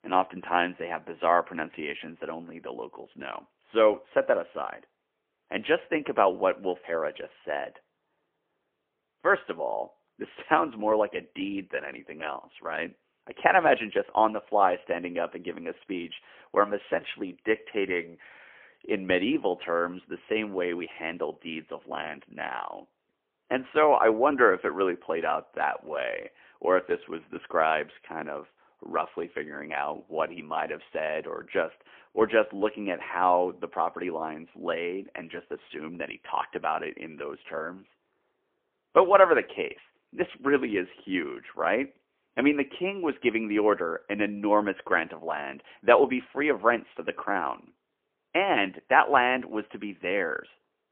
and oftentimes they have bizarre pronunciations that only the locals know. So set that aside, and just think about what Wolf Hera just said. First of all, this sounds more like a deed than anything else, right? I can't imagine just on the fly standing up and giving a speech where I'm essentially dictating, in medieval terms, the same way we handle deeds of land now. And so I wonder if it really played out that way, or if this was the scribe's kind of roughly figuring out what he might have said, or just or just looking at how the property lines laid and just assumed that he talked about it in those terms. But whatever the case this really is huge right i mean the king was giving the order an enormous grant of land that will be free of rents to the crown and that land was to be theirs